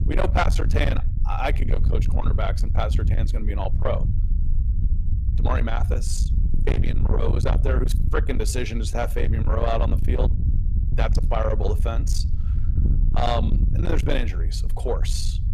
We know Pat Sertan. I I could go coach cornerbacks, and Pat Sertan's going to be an all pro. Damari Mathis, Fabian Moreau is out there, whose freaking decision is to have Fabian Moreau out on the field. That's a fireable offense. Um, And then there's been injuries, of course,